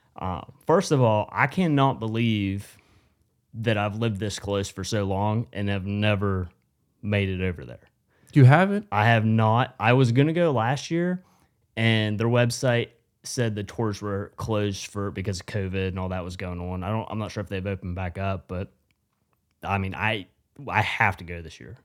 Uh, first of all, I cannot believe that I've lived this close for so long and have never made it over there. Do You have it? I have not. I was gonna go last year, and their website. Said the tours were closed for because of COVID and all that was going on. I don't. I'm not sure if they've opened back up, but I mean, I I have to go this year.